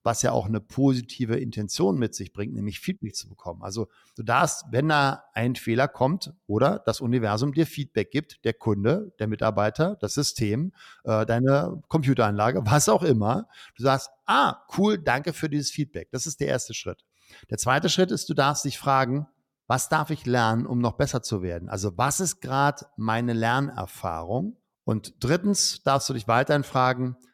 was ja auch eine positive Intention mit sich bringt, nämlich Feedback zu bekommen. Also du darfst, wenn da ein Fehler kommt oder das Universum dir Feedback gibt, der Kunde, der Mitarbeiter, das System, deine Computeranlage, was auch immer, du sagst, ah, cool, danke für dieses Feedback, das ist der erste Schritt. Der zweite Schritt ist, du darfst dich fragen, was darf ich lernen, um noch besser zu werden? Also was ist gerade meine Lernerfahrung? Und drittens darfst du dich weiterhin fragen,